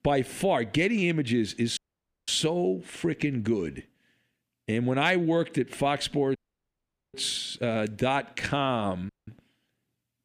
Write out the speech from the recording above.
by far. Getty Images is so freaking good. And when I worked at FoxSports.com. Uh,